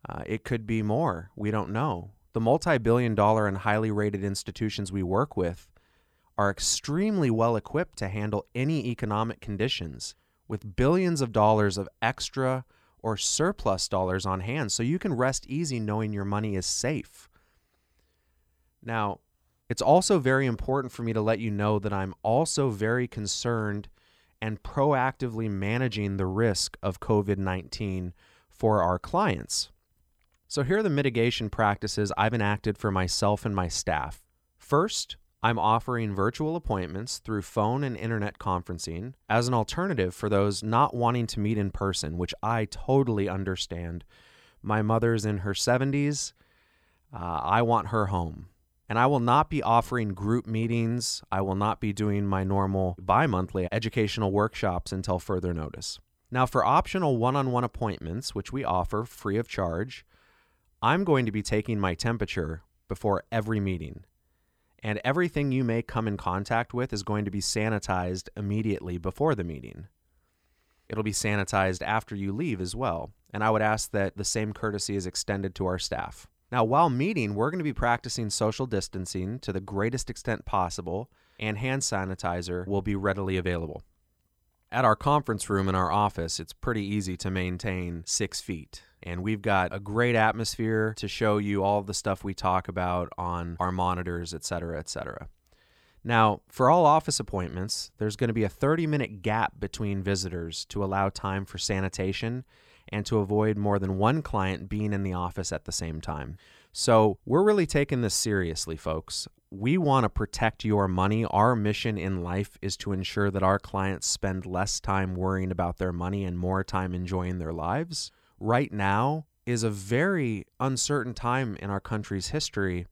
Uh, it could be more. We don't know. The multi billion dollar and highly rated institutions we work with. Are extremely well equipped to handle any economic conditions with billions of dollars of extra or surplus dollars on hand, so you can rest easy knowing your money is safe. Now, it's also very important for me to let you know that I'm also very concerned and proactively managing the risk of COVID 19 for our clients. So, here are the mitigation practices I've enacted for myself and my staff. First, I'm offering virtual appointments through phone and internet conferencing as an alternative for those not wanting to meet in person, which I totally understand. My mother's in her 70s. Uh, I want her home. And I will not be offering group meetings. I will not be doing my normal bi monthly educational workshops until further notice. Now, for optional one on one appointments, which we offer free of charge, I'm going to be taking my temperature before every meeting. And everything you may come in contact with is going to be sanitized immediately before the meeting. It'll be sanitized after you leave as well. And I would ask that the same courtesy is extended to our staff. Now, while meeting, we're going to be practicing social distancing to the greatest extent possible, and hand sanitizer will be readily available. At our conference room in our office, it's pretty easy to maintain six feet. And we've got a great atmosphere to show you all the stuff we talk about on our monitors, et cetera, et cetera. Now, for all office appointments, there's gonna be a 30 minute gap between visitors to allow time for sanitation and to avoid more than one client being in the office at the same time. So we're really taking this seriously, folks. We want to protect your money. Our mission in life is to ensure that our clients spend less time worrying about their money and more time enjoying their lives. Right now is a very uncertain time in our country's history,